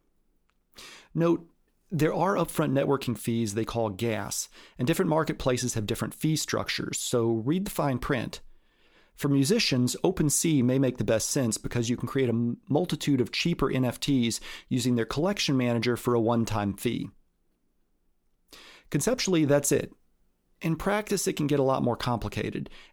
Note, there are upfront networking fees they call gas, and different marketplaces have different fee structures, so read the fine print. For musicians, OpenSea may make the best sense because you can create a multitude of cheaper NFTs using their collection manager for a one time fee. Conceptually, that's it. In practice, it can get a lot more complicated,